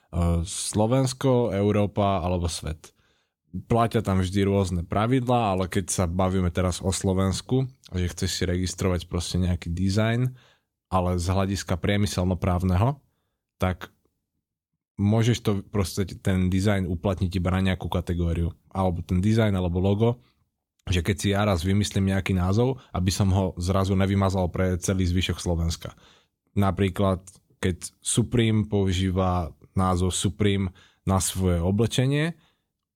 Slovensko, Európa alebo svet. Pláťa tam vždy rôzne pravidlá, ale keď sa bavíme teraz o Slovensku a že chceš si registrovať proste nejaký dizajn, ale z hľadiska priemyselnoprávneho, tak môžeš to proste ten dizajn uplatniť iba na nejakú kategóriu. Alebo ten dizajn alebo logo, že keď si ja raz vymyslím nejaký názov, aby som ho zrazu nevymazal pre celý zvyšok Slovenska. Napríklad, keď Supreme používa názov Supreme na svoje oblečenie,